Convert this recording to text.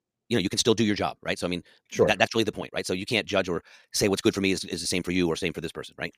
you know, you can still do your job, right? So I mean sure that that's really the point, right? So you can't judge or say what's good for me is is the same for you or same for this person, right?